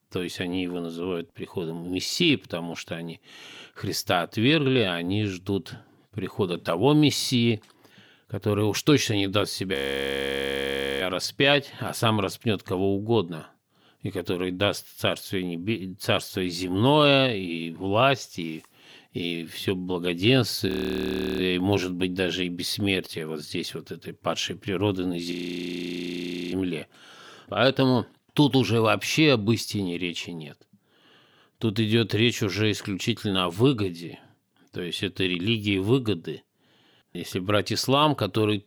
то есть они его называют приходом Мессии, потому что они Христа отвергли, они ждут прихода того Мессии, который уж точно не даст себя распять, а сам распнет кого угодно, и который даст царство, и неби... земное, и власть, и... и все благоденствие, и, может быть, даже и бессмертие вот здесь, вот этой падшей природы на земле. Поэтому тут уже вообще об истине речи нет. Тут идет речь уже исключительно о выгоде, то есть это религии выгоды. Если брать ислам, который